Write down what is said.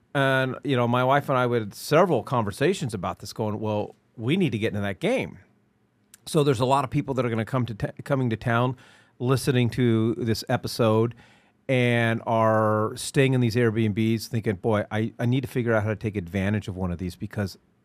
and you know my wife and i had several conversations about this going well we need to get into that game so there's a lot of people that are going to come to t- coming to town listening to this episode and are staying in these airbnb's thinking boy I, I need to figure out how to take advantage of one of these because